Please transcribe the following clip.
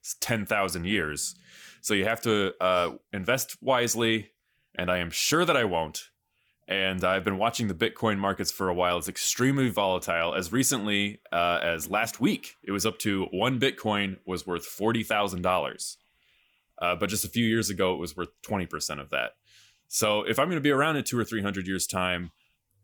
10,000 years. So you have to uh, invest wisely and I am sure that I won't. And I've been watching the Bitcoin markets for a while. It's extremely volatile as recently uh, as last week. It was up to one Bitcoin was worth $40,000. Uh but just a few years ago it was worth 20% of that so if i'm going to be around in two or three hundred years' time,